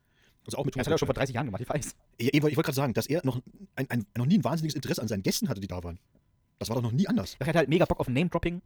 also auch mit Thomas. Ja, das hat er auch schon Goldstein. vor 30 Jahren gemacht, ich weiß. Ich wollte gerade sagen, dass er noch, ein, ein, noch nie ein wahnsinniges Interesse an seinen Gästen hatte, die da waren. Das war doch noch nie anders. Doch er hatte halt mega Bock auf Name-Dropping